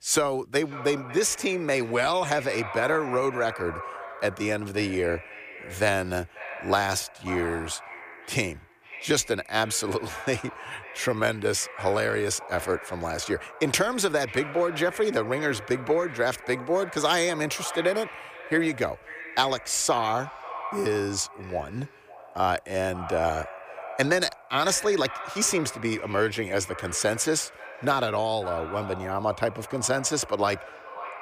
So they, they, this team may well have a better road record at the end of the year than last year's team just an absolutely tremendous hilarious effort from last year. In terms of that big board, Jeffrey, the Ringer's big board, draft big board cuz I am interested in it. Here you go. Alex Sar is one. Uh, and uh, and then honestly like he seems to be emerging as the consensus, not at all a Nyama type of consensus, but like